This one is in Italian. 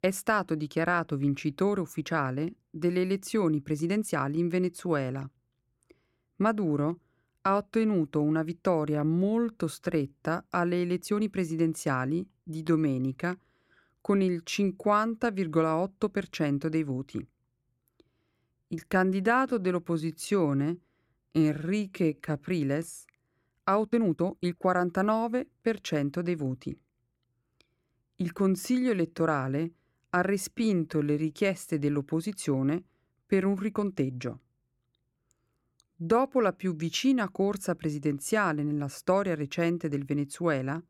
è stato dichiarato vincitore ufficiale delle elezioni presidenziali in Venezuela. Maduro ha ottenuto una vittoria molto stretta alle elezioni presidenziali di domenica con il 50,8% dei voti. Il candidato dell'opposizione, Enrique Capriles, ha ottenuto il 49% dei voti. Il Consiglio elettorale ha respinto le richieste dell'opposizione per un riconteggio. Dopo la più vicina corsa presidenziale nella storia recente del Venezuela,